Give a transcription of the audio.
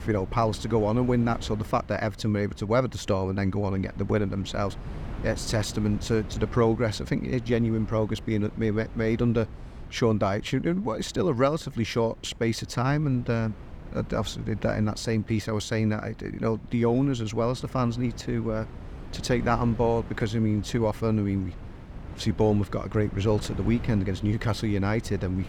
You know, Palace to go on and win that. So the fact that Everton were able to weather the storm and then go on and get the win of themselves, it's testament to, to the progress. I think it's genuine progress being made under Sean Dyche. And it's still a relatively short space of time. And I um, obviously did that in that same piece. I was saying that I, you know the owners as well as the fans need to uh, to take that on board because I mean, too often. I mean, we, obviously, Bournemouth got a great result at the weekend against Newcastle United, and